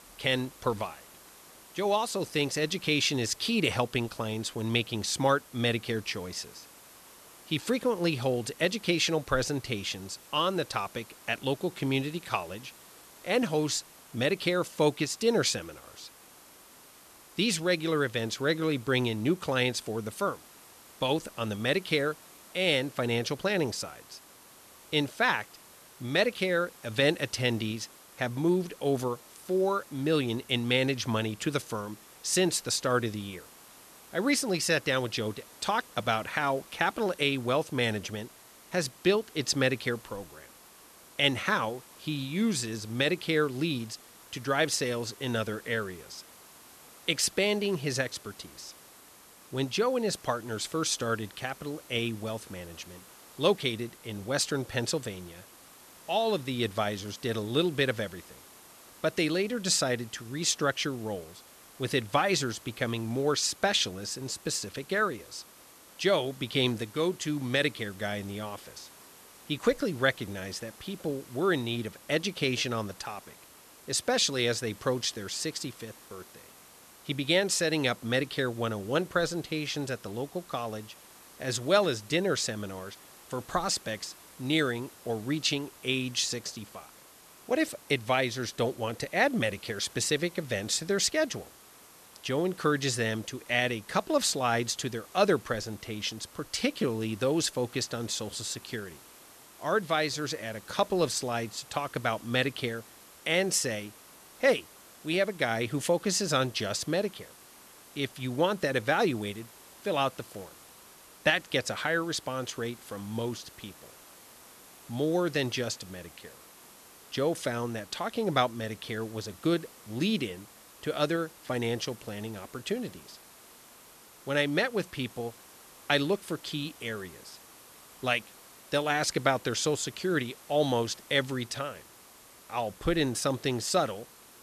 can provide. Joe also thinks education is key to helping clients when making smart Medicare choices. He frequently holds educational presentations on the topic at local community college and hosts Medicare focused dinner seminars. These regular events regularly bring in new clients for the firm, both on the Medicare and financial planning sides. In fact, Medicare event attendees have moved over 4 million in managed money to the firm since the start of the year. I recently sat down with Joe to talk about how Capital A Wealth Management has built its Medicare program and how he uses Medicare leads to drive sales in other areas, expanding his expertise. When Joe and his partners first started Capital A Wealth Management, located in Western Pennsylvania, all of the advisors did a little bit of everything, but they later decided to restructure roles, with advisors becoming more specialists in specific areas. Joe became the go to Medicare guy in the office. He quickly recognized that people were in need of education on the topic, especially as they approached their 65th birthday. He began setting up Medicare 101 presentations at the local college, as well as dinner seminars for prospects. Nearing or reaching age 65. What if advisors don't want to add Medicare specific events to their schedule? Joe encourages them to add a couple of slides to their other presentations, particularly those focused on Social Security. Our advisors add a couple of slides to talk about Medicare and say, Hey, we have a guy who focuses on just Medicare. If you want that evaluated, fill out the form. That gets a higher response rate from most people. More than just Medicare. Joe found that talking about Medicare was a good lead in to other financial planning opportunities. When I met with people, I looked for key areas, like they'll ask about their Social Security almost every time. I'll put in something subtle,